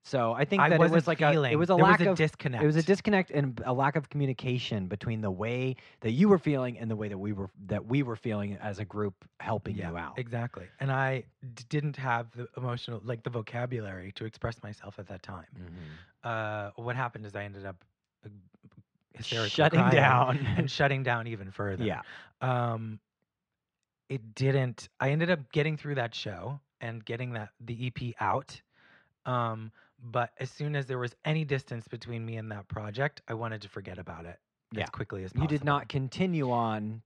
So I think that it was like, a, it was a there lack was a of disconnect. It was a disconnect and a lack of communication between the way that you were feeling and the way that we were, that we were feeling as a group helping yeah, you out. Exactly. And I d- didn't have the emotional, like the vocabulary to express myself at that time. Mm-hmm. Uh, what happened is I ended up uh, shutting crying. down and shutting down even further. yeah um, It didn't, I ended up getting through that show and getting that, the EP out. Um, but as soon as there was any distance between me and that project, I wanted to forget about it yeah. as quickly as possible. You did not continue on